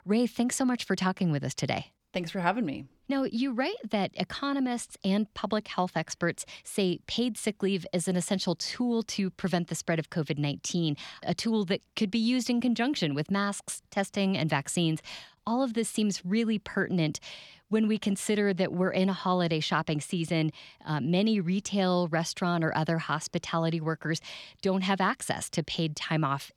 ray thanks so much for talking with us today Thanks for having me. Now, you write that economists and public health experts say paid sick leave is an essential tool to prevent the spread of COVID 19, a tool that could be used in conjunction with masks, testing, and vaccines. All of this seems really pertinent when we consider that we're in a holiday shopping season. Uh, many retail, restaurant, or other hospitality workers don't have access to paid time off